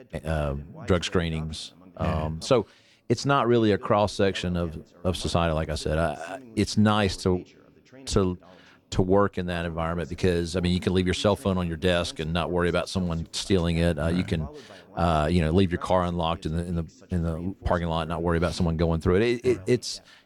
uh, drug screenings um, yeah. so it's not really a cross-section of of society like i said uh, it's nice to to to work in that environment because i mean you can leave your cell phone on your desk and not worry about someone stealing it uh, right. you can uh, you know, leave your car unlocked in the in the in the parking lot, not worry about someone going through it. it. It it's